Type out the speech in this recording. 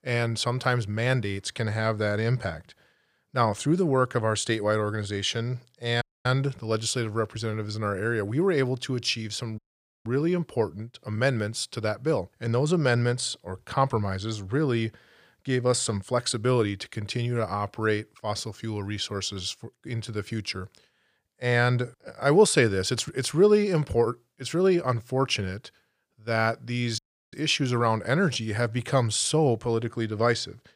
And sometimes mandates can have that impact. Now, through the work of our statewide organization and the legislative representatives in our area, we were able to achieve some really important amendments to that bill. And those amendments or compromises really. Gave us some flexibility to continue to operate fossil fuel resources for, into the future. And I will say this it's, it's really important, it's really unfortunate that these issues around energy have become so politically divisive.